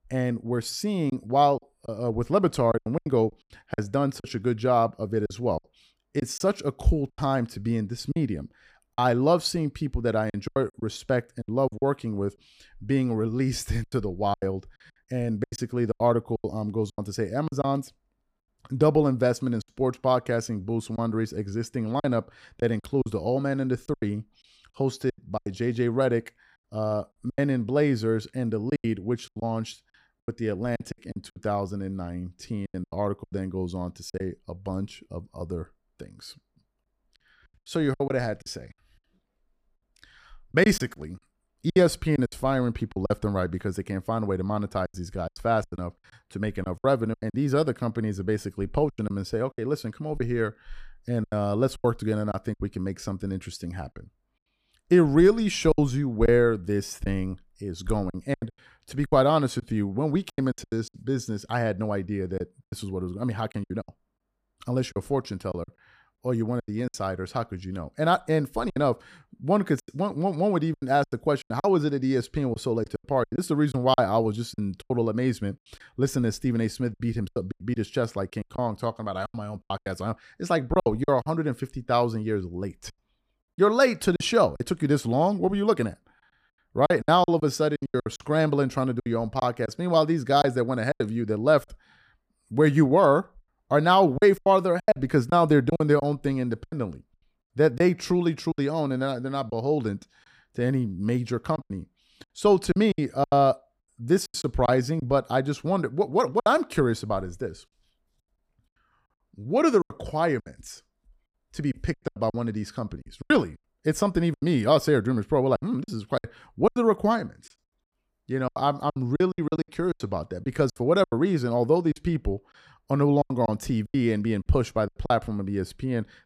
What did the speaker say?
And we're seeing while uh, with Libertard and Wingo has done such a good job of it as well. It's such a cool time to be in this medium. I love seeing people that I enjoy, respect, and love working with being released into the wild. And basically, the article um, goes on to say Amazon's double investment in sports podcasting boosts Wanderers' existing lineup that includes the All Men and the Three, hosted by JJ Reddick, uh, Men in Blazers, and The Lead, which launched. With the Atlantic in 2019, and the article then goes on to say a bunch of other things. So you heard what it had to say. Basically, ESPN is firing people left and right because they can't find a way to monetize these guys fast enough to make enough revenue, and these other companies are basically poaching them and say, "Okay, listen, come over here, and uh, let's work together. And I think we can make something interesting happen." It really shows you where this thing is going, and to be quite honest with you, when we came into this business, I had no idea that this was what it was. I mean, how can you know? Unless you're a fortune teller or you're one of the insiders, how could you know? And I, and funny enough, one could one, one, one would even ask the question, how is it that ESPN was so late to the party? This is the reason why I was just in total amazement listening to Stephen A. Smith beat himself be, beat his chest like King Kong, talking about I own my own podcast. It's like, bro, you're 150,000 years late. You're late to the show. It took you this long. What were you looking at, right now? All of a sudden, you're scrambling trying to do your own podcast. Meanwhile, these guys that went ahead of you, that left where you were, are now way farther ahead because now they're doing their own thing independently, that they truly, truly own, and they're not beholden to any major company. So, to me, uh, this is surprising. But I just wonder what, what. What I'm curious about is this: What are the requirements? To be picked up by one of these companies. Really, it's something even me, I'll say a dreamers pro, we like, mm, this is quite what are the requirements? You know, I'm, I'm really, really curious about that. Because for whatever reason, although these people are no longer on TV and being pushed by the platform of ESPN,